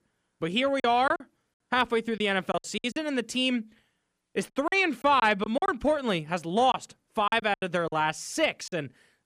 but here we are halfway through the nfl season and the team is three and five but more importantly has lost five out of their last six and